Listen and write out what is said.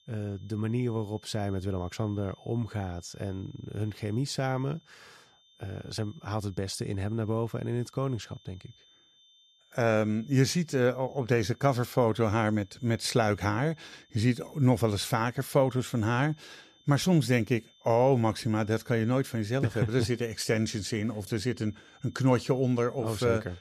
Uh, de manier waarop zij met willem alexander omgaat en hun chemie samen. Uh, Ze haalt het beste in hem naar boven en in het koningschap, denk ik. Um, je ziet uh, op deze coverfoto haar met, met sluik haar. Je ziet nog wel eens vaker foto's van haar. Maar soms denk ik: oh, Maxima, dat kan je nooit van jezelf hebben. er zitten extensions in of er zit een, een knotje onder. Of, oh, zeker.